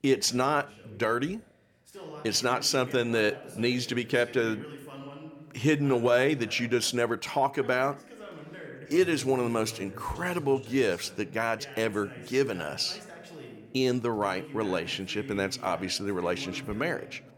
it's not dirty it's not something that needs to be kept hidden away that you just never talk about. It is one of the most incredible gifts that God's ever given us in the right relationship. And that's obviously the relationship of marriage.